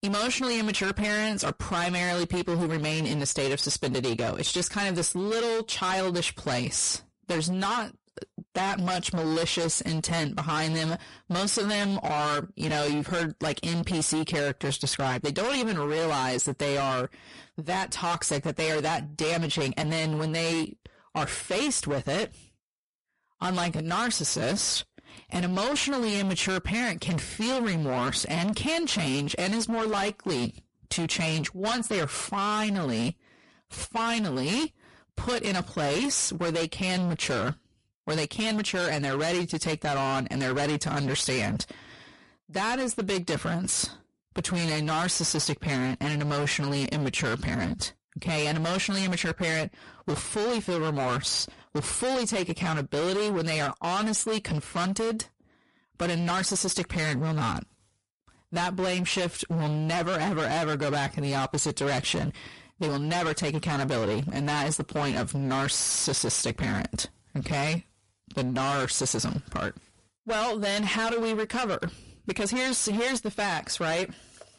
Emotionally immature parents are primarily people who remain in the state of suspended ego. It's just kind of this little childish place. There's not that much malicious intent behind them. Most of them are, you know, you've heard like NPC characters described. They don't even realize that they are that toxic that they are that damaging and then when they are faced with it unlike a narcissist an emotionally immature parent can feel remorse and can change and is more likely to change once they are finally finally put in a place where they can mature where they can mature and they're ready to take that on and they're ready to understand that is the big difference between a narcissistic parent and an emotionally immature parent. Okay? An emotionally immature parent will fully feel remorse, will fully take accountability when they are honestly confronted, but a narcissistic parent will not. That blame shift will never ever ever go back in the opposite direction. They will never take accountability, and that is the point of narcissistic parent, okay? The narcissism part. Well, then how do we recover? Because here's here's the facts, right?